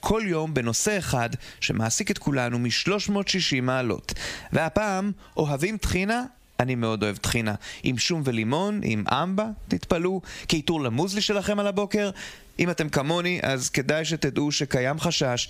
כל יום בנושא אחד שמעסיק את כולנו מ-360 מעלות. והפעם, אוהבים טחינה? אני מאוד אוהב טחינה. עם שום ולימון? עם אמבה? תתפלאו. קייטור למוזלי שלכם על הבוקר? אם אתם כמוני, אז כדאי שתדעו שקיים חשש